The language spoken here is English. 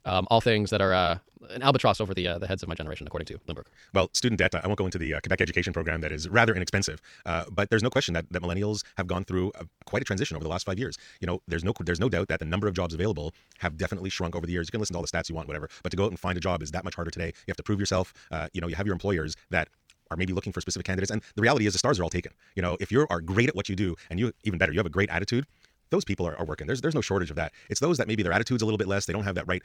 Um, all things that are uh, an albatross over the uh, the heads of my generation, according to Bloomberg. Well, student debt. I won't go into the uh, Quebec education program that is rather inexpensive, uh, but there's no question that that millennials have gone through a, quite a transition over the last five years. You know, there's no there's no doubt that the number of jobs available have definitely shrunk over the years you can listen to all the stats you want whatever but to go out and find a job is that much harder today you have to prove yourself uh, you know you have your employers that are maybe looking for specific candidates and the reality is the stars are all taken you know if you are great at what you do and you even better you have a great attitude those people are, are working. There's there's no shortage of that. It's those that maybe their attitudes a little bit less. They don't have that right